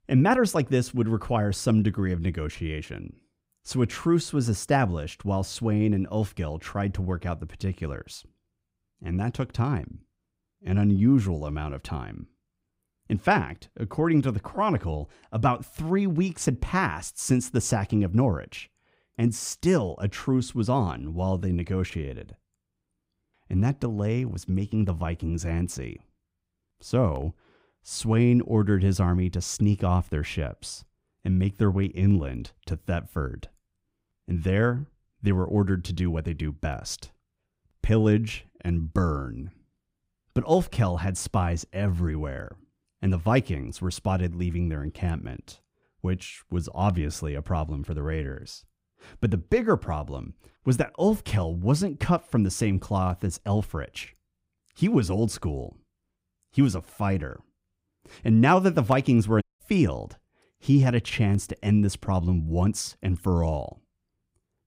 And matters like this would require some degree of negotiation. So a truce was established while Swain and Ulfgil tried to work out the particulars. And that took time—an unusual amount of time. In fact, according to the chronicle, about three weeks had passed since the sacking of Norwich and still a truce was on while they negotiated and that delay was making the vikings antsy so swain ordered his army to sneak off their ships and make their way inland to thetford and there they were ordered to do what they do best pillage and burn but ulfkel had spies everywhere and the vikings were spotted leaving their encampment which was obviously a problem for the raiders but the bigger problem was that Ulfkell wasn't cut from the same cloth as Elfrich. He was old school. He was a fighter. And now that the Vikings were in field, he had a chance to end this problem once and for all.